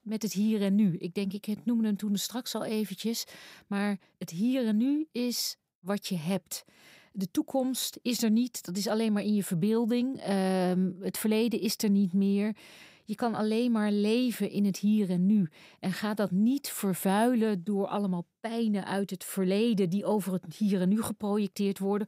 met het hier en nu. Ik denk, ik noemde hem toen straks al eventjes. Maar het hier en nu is wat je hebt. De toekomst is er niet. Dat is alleen maar in je verbeelding. Uh, het verleden is er niet meer. Je kan alleen maar leven in het hier en nu. En ga dat niet vervuilen door allemaal pijnen uit het verleden. Die over het hier en nu geprojecteerd worden.